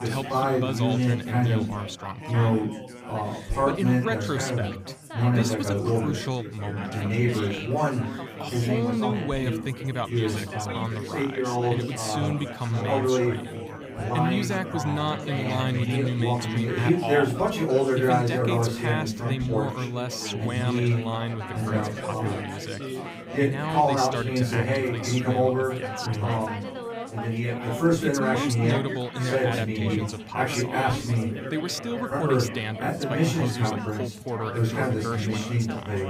to help keep Buzz Aldrin and Neil Armstrong calm. But in retrospect, this was a crucial moment for Muzak. A whole new way of thinking about music was on the rise and it would soon become mainstream, and Muzak was not in line with the new mainstream at all. If in decades past they more or less swam in line with the currents of popular music, now they started to actively swim against them. It's most notable in their adaptations of pop songs. They were still recording standards by composers like Cole Porter and George Gershwin at this time,